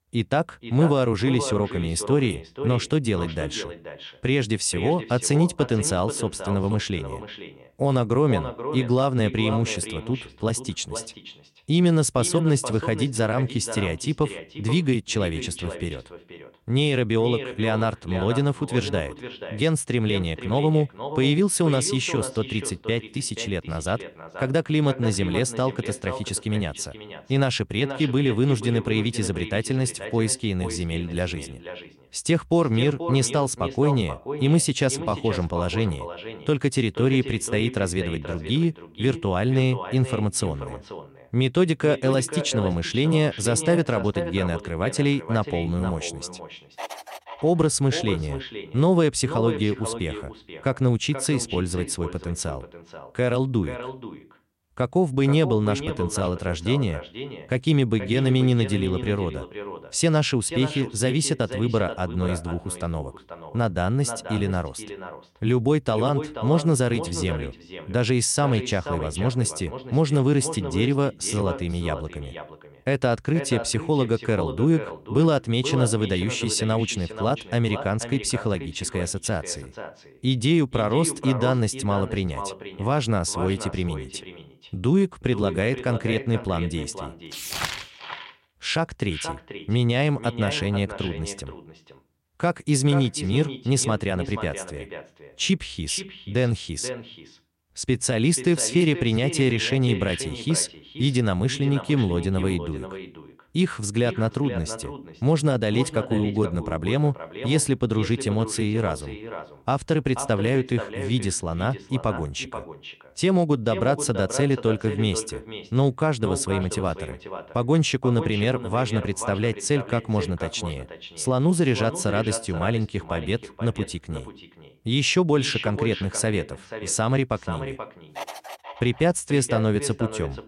Итак, мы вооружились уроками истории, но что делать дальше? Прежде всего, оценить потенциал собственного мышления. Он огромен, и главное преимущество тут ⁇ пластичность. Именно способность выходить за рамки стереотипов двигает человечество вперед. Нейробиолог Леонард Млодинов утверждает, ген стремления к новому появился у нас еще 135 тысяч лет назад, когда климат на Земле стал катастрофически меняться, и наши предки были вынуждены проявить изобретательность в поиске иных земель для жизни. С тех пор мир не стал спокойнее, и мы сейчас в похожем положении, только территории предстоит разведывать другие, виртуальные, информационные. Методика эластичного мышления заставит работать гены открывателей на полную мощность. Образ мышления. Новая психология успеха. Как научиться использовать свой потенциал. Кэрол Дуик. Каков бы ни был наш потенциал от рождения, какими бы генами ни наделила природа, все наши успехи зависят от выбора одной из двух установок – на данность или на рост. Любой талант можно зарыть в землю, даже из самой чахлой возможности можно вырастить дерево с золотыми яблоками. Это открытие психолога Кэрол Дуиг было отмечено за выдающийся научный вклад Американской психологической ассоциации. Идею про рост и данность мало принять, важно освоить и применить. Дуиг предлагает конкретный план действий. Шаг третий. Меняем отношение к трудностям. Как изменить мир, несмотря на препятствия? Чип Хис, Дэн Хис специалисты в сфере принятия решений братья Хис, единомышленники Млодинова и Дуик. Их взгляд на трудности, можно одолеть какую угодно проблему, если подружить эмоции и разум. Авторы представляют их в виде слона и погонщика. Те могут добраться до цели только вместе, но у каждого свои мотиваторы. Погонщику, например, важно представлять цель как можно точнее, слону заряжаться радостью маленьких побед на пути к ней. Еще больше конкретных советов в самаре по книге. Препятствие становится путем,